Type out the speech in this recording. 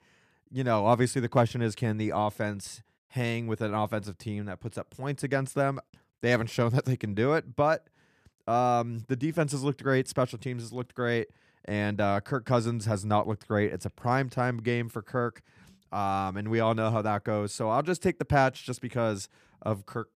you know obviously the question is can the offense hang with an offensive team that puts up points against them they haven't shown that they can do it, but um, the defense has looked great. Special teams has looked great, and uh, Kirk Cousins has not looked great. It's a primetime game for Kirk, um, and we all know how that goes. So I'll just take the patch just because of Kirk